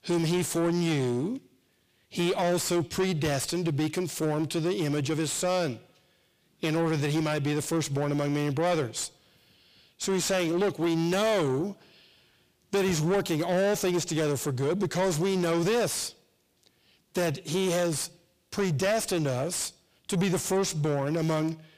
whom He foreknew, He also predestined to be conformed to the image of His Son, in order that He might be the firstborn among many brothers. So he's saying, Look, we know that he's working all things together for good because we know this that he has predestined us to be the firstborn among